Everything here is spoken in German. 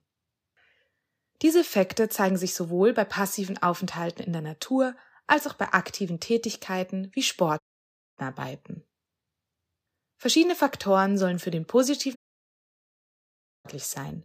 Diese Effekte zeigen sich sowohl bei passiven Aufenthalten in der Natur als auch bei aktiven Tätigkeiten wie Sport Gartenarbeiten. Verschiedene Faktoren sollen für den positiven verantwortlich sein,